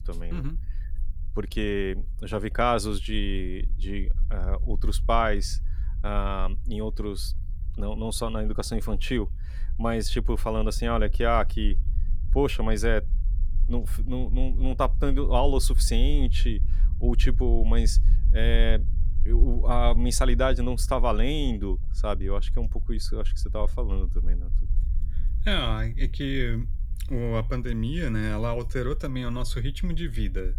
também. Uhum. Né? Porque eu já vi casos de, de uh, outros pais uh, em outros... Não, não só na educação infantil, mas, tipo, falando assim, olha, que, ah, que poxa, mas é não está não, não dando aula suficiente, ou, tipo, mas é, eu, a mensalidade não está valendo, sabe? Eu acho que é um pouco isso eu acho que você estava falando também, Nato. Né? É, é que a pandemia, né, ela alterou também o nosso ritmo de vida,